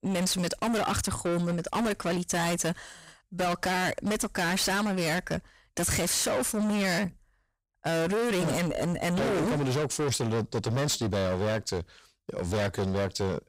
mensen met andere achtergronden met andere kwaliteiten bij elkaar met elkaar samenwerken dat geeft zoveel meer uh, reuring ja. en en en ik, lol. ik kan me dus ook voorstellen dat dat de mensen die bij jou werkten of werken werkten